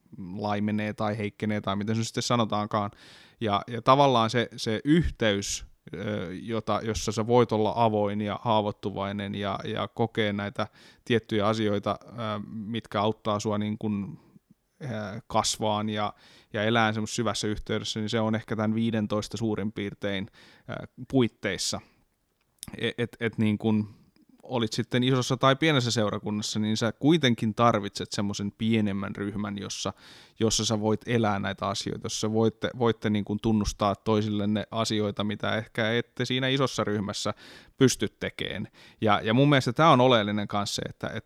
laimenee tai heikkenee, tai miten se sitten sanotaankaan, ja, ja tavallaan se, se yhteys, jota, jossa sä voit olla avoin ja haavoittuvainen, ja, ja kokee näitä tiettyjä asioita, mitkä auttaa sua niin kun kasvaan ja, ja elään syvässä yhteydessä, niin se on ehkä tämän 15 suurin piirtein puitteissa. Et, et, et, niin kun olit sitten isossa tai pienessä seurakunnassa, niin sä kuitenkin tarvitset semmoisen pienemmän ryhmän, jossa, jossa sä voit elää näitä asioita, jossa voitte, voitte niin kun tunnustaa toisille ne asioita, mitä ehkä ette siinä isossa ryhmässä pysty tekemään. Ja, ja mun mielestä tämä on oleellinen kanssa, että, että,